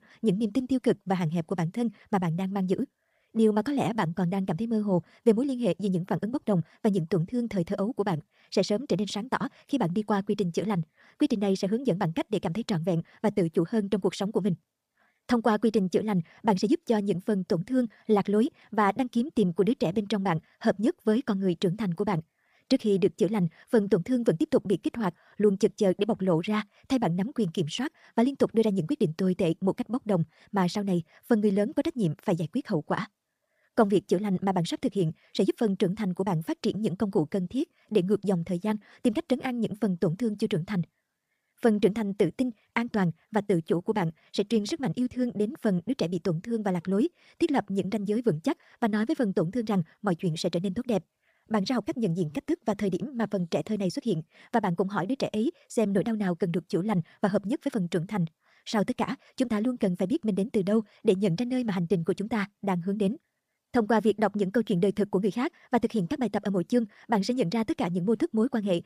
những niềm tin tiêu cực và hàng hẹp của bản thân mà bạn đang mang giữ. Điều mà có lẽ bạn còn đang cảm thấy mơ hồ về mối liên hệ gì những phản ứng bốc đồng và những tổn thương thời thơ ấu của bạn sẽ sớm trở nên sáng tỏ khi bạn đi qua quy trình chữa lành. Quy trình này sẽ hướng dẫn bạn cách để cảm thấy trọn vẹn và tự chủ hơn trong cuộc sống của mình. Thông qua quy trình chữa lành, bạn sẽ giúp cho những phần tổn thương, lạc lối và đăng kiếm tìm của đứa trẻ bên trong bạn hợp nhất với con người trưởng thành của bạn. Trước khi được chữa lành, phần tổn thương vẫn tiếp tục bị kích hoạt, luôn chực chờ để bộc lộ ra, thay bạn nắm quyền kiểm soát và liên tục đưa ra những quyết định tồi tệ một cách bốc đồng mà sau này phần người lớn có trách nhiệm phải giải quyết hậu quả. Công việc chữa lành mà bạn sắp thực hiện sẽ giúp phần trưởng thành của bạn phát triển những công cụ cần thiết để ngược dòng thời gian, tìm cách trấn an những phần tổn thương chưa trưởng thành. Phần trưởng thành tự tin, an toàn và tự chủ của bạn sẽ truyền sức mạnh yêu thương đến phần đứa trẻ bị tổn thương và lạc lối, thiết lập những ranh giới vững chắc và nói với phần tổn thương rằng mọi chuyện sẽ trở nên tốt đẹp. Bạn sẽ học cách nhận diện cách thức và thời điểm mà phần trẻ thơ này xuất hiện và bạn cũng hỏi đứa trẻ ấy xem nỗi đau nào cần được chữa lành và hợp nhất với phần trưởng thành. Sau tất cả, chúng ta luôn cần phải biết mình đến từ đâu để nhận ra nơi mà hành trình của chúng ta đang hướng đến. Thông qua việc đọc những câu chuyện đời thực của người khác và thực hiện các bài tập ở mỗi chương, bạn sẽ nhận ra tất cả những mô thức mối quan hệ